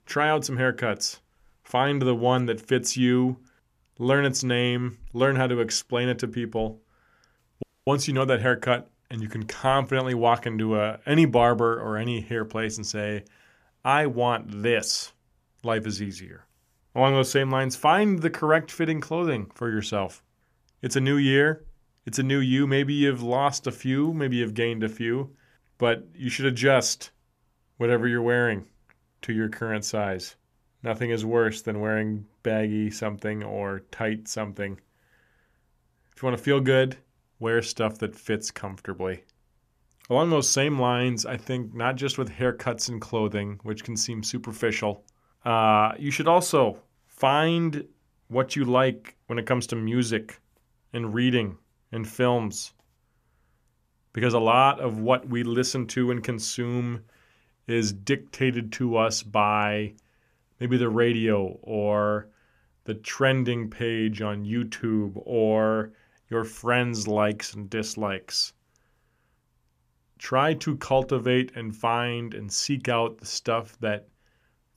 Try out some haircuts. Find the one that fits you. Learn its name. Learn how to explain it to people. Once you know that haircut and you can confidently walk into a, any barber or any hair place and say, I want this, life is easier. Along those same lines, find the correct fitting clothing for yourself. It's a new year. It's a new you. Maybe you've lost a few. Maybe you've gained a few. But you should adjust whatever you're wearing to your current size. Nothing is worse than wearing baggy something or tight something. If you want to feel good, wear stuff that fits comfortably. Along those same lines, I think not just with haircuts and clothing, which can seem superficial. Uh, you should also find what you like when it comes to music and reading and films. Because a lot of what we listen to and consume is dictated to us by maybe the radio or the trending page on YouTube or your friends' likes and dislikes. Try to cultivate and find and seek out the stuff that.